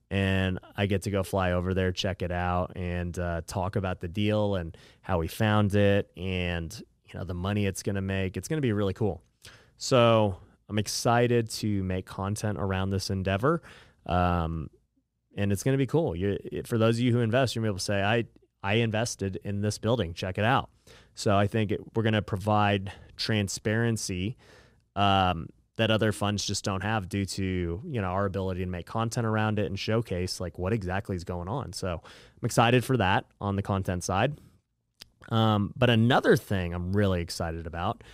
and i get to go fly over there check it out and uh, talk about the deal and how we found it and you know the money it's going to make it's going to be really cool so i'm excited to make content around this endeavor um, and it's going to be cool you for those of you who invest you're be able to say i i invested in this building check it out so i think it, we're going to provide transparency um, that other funds just don't have due to you know our ability to make content around it and showcase like what exactly is going on so i'm excited for that on the content side um, but another thing I'm really excited about,